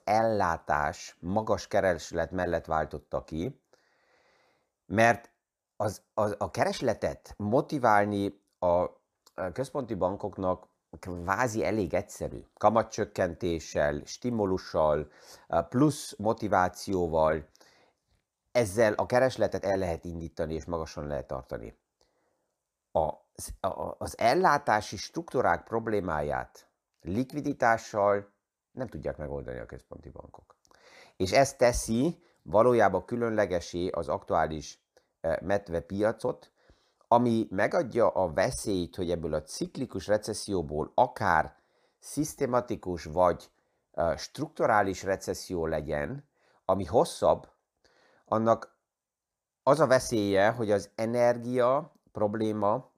ellátás magas kereslet mellett váltotta ki, mert az, az, a keresletet motiválni a központi bankoknak, kvázi elég egyszerű. Kamatcsökkentéssel, stimulussal, plusz motivációval, ezzel a keresletet el lehet indítani és magasan lehet tartani. az ellátási struktúrák problémáját likviditással nem tudják megoldani a központi bankok. És ez teszi valójában különlegesé az aktuális metve piacot, ami megadja a veszélyt, hogy ebből a ciklikus recesszióból akár szisztematikus vagy strukturális recesszió legyen, ami hosszabb, annak az a veszélye, hogy az energia probléma